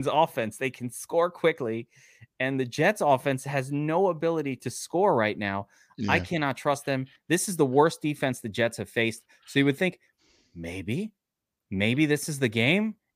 offense. They can score quickly and the Jets offense has no ability to score right now. Yeah. I cannot trust them. This is the worst defense the Jets have faced. So you would think maybe maybe this is the game